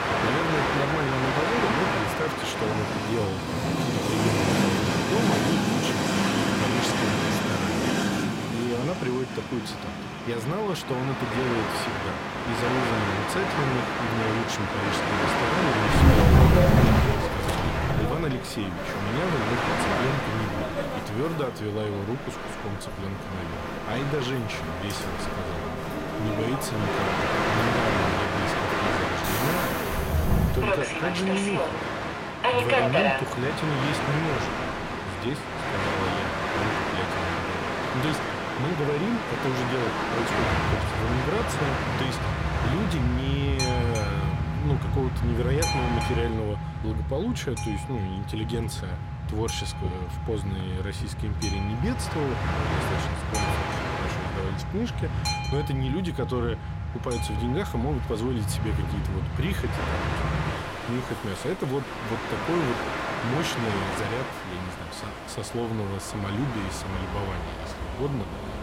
Наверное, это нормально на базаре, но представьте, что он это делал там и на приеме у кого-нибудь дома, и в лучшем парижском ресторане. И она приводит такую цитату: Я знала, что он это делает всегда: и за ужином у Цетлиных, и в наилучшем парижском ресторане и у себя дома. Нет, сказала я. Иван Алексеевич, у меня вы нюхать цыпленка не будете. И твердо отвела его руку с куском цыпленка на вилку. «Айда женщина! весело сказал он, не боится никого недаром я близ Кавказа рождена и так далее. Только как же не нюхать? Дворянин тухлятину есть не может здесь, сказала я, вам тухлятины не дадут. Ну, то есть мы говорим, это уже дело происходит, мне кажется, в эмиграции, то есть люди не ну, какого-то невероятного материального благополучия, то есть ну, интеллигенция творческая в поздней Российской империи не бедствовала, там было достаточно спонсоров, хорошо издавались книжки, но это не люди, которые купаются в деньгах и могут позволить себе какие-то вот прихоти там, типа... Нюхать мясо. Это вот, вот такой вот мощный заряд, я не знаю, сословного самолюбия и самолюбования, если угодно,